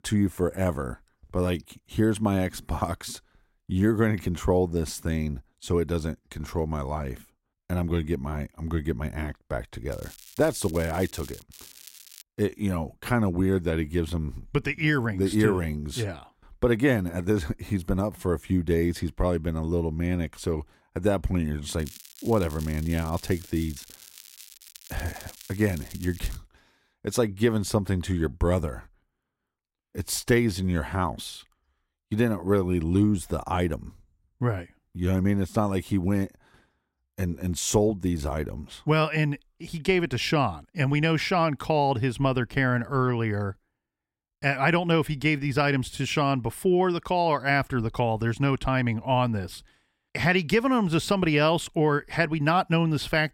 to you forever, but like, here's my Xbox. You're gonna control this thing so it doesn't control my life. And I'm gonna get my I'm gonna get my act back together. That's the way I took it. It you know, kinda weird that he gives him But the earrings. The earrings. Yeah. But again, at this he's been up for a few days. He's probably been a little manic, so at that point, you're just like, whatever, man. Yeah, I'll take these. Again, you're. It's like giving something to your brother. It stays in your house. You didn't really lose the item, right? You know what I mean. It's not like he went and and sold these items. Well, and he gave it to Sean, and we know Sean called his mother Karen earlier. I don't know if he gave these items to Sean before the call or after the call. There's no timing on this. Had he given them to somebody else or had we not known this